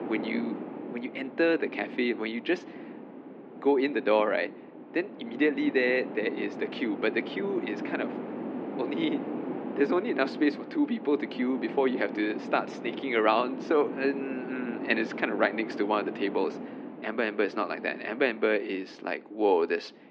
when you when you enter the cafe, when you just go in the door, right? Then immediately there there is the queue. But the queue is kind of only there's only enough space for two people to queue before you have to start sneaking around. So, um, and it's kind of right next to one of the tables. Amber Amber is not like that. Amber Amber is like, whoa, there's